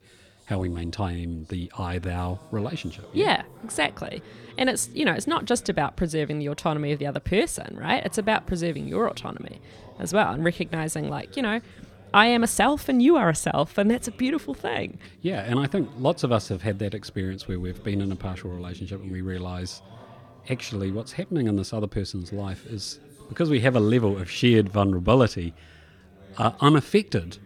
how we maintain the i thou relationship yeah. yeah exactly and it's you know it's not just about preserving the autonomy of the other person right it's about preserving your autonomy as well and recognizing like you know i am a self and you are a self and that's a beautiful thing yeah and i think lots of us have had that experience where we've been in a partial relationship and we realize actually, what's happening in this other person's life is, because we have a level of shared vulnerability, uh, i'm affected